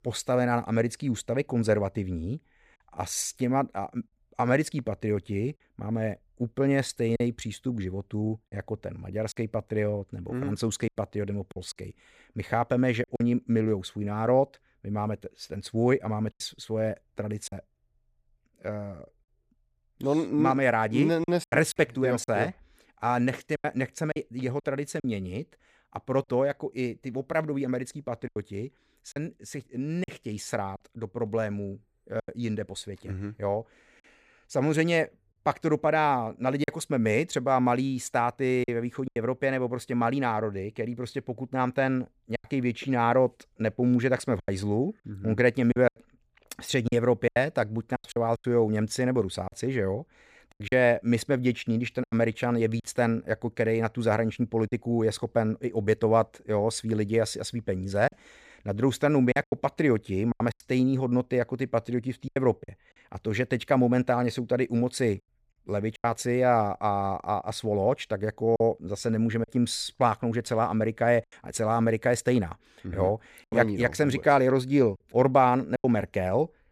postavená na americké ústavy konzervativní, a s těma americkými patrioti máme úplně stejný přístup k životu jako ten maďarský patriot, nebo mm. francouzský patriot, nebo polský. My chápeme, že oni milují svůj národ, my máme ten svůj a máme ty svoje tradice. No, máme je m- rádi, n- nes- respektujeme jo, se jo. a nechteme, nechceme jeho tradice měnit. A proto jako i ty opravdoví americký patrioti se nechtějí srát do problémů jinde po světě, mm-hmm. jo. Samozřejmě pak to dopadá na lidi, jako jsme my, třeba malý státy ve východní Evropě, nebo prostě malí národy, který prostě pokud nám ten nějaký větší národ nepomůže, tak jsme v hajzlu, mm-hmm. konkrétně my ve střední Evropě, tak buď nás převálcují Němci nebo Rusáci, že jo. Takže my jsme vděční, když ten Američan je víc ten, jako který na tu zahraniční politiku je schopen i obětovat jo, svý lidi a svý peníze. Na druhou stranu, my jako patrioti máme stejné hodnoty, jako ty patrioti v té Evropě. A to, že teďka momentálně jsou tady u moci levičáci a, a, a, a svoloč, tak jako zase nemůžeme tím spláchnout, že celá Amerika je, celá Amerika je stejná. Jo. Mm-hmm. Jak, no, jak jsem říkal, je rozdíl Orbán nebo Merkel.